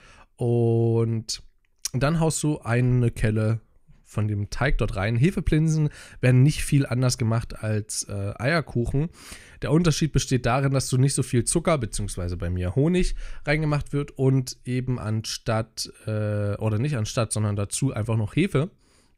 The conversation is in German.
Und dann haust du eine Kelle. Von dem Teig dort rein. Hefeplinsen werden nicht viel anders gemacht als äh, Eierkuchen. Der Unterschied besteht darin, dass du nicht so viel Zucker, beziehungsweise bei mir Honig, reingemacht wird und eben anstatt äh, oder nicht anstatt, sondern dazu einfach noch Hefe.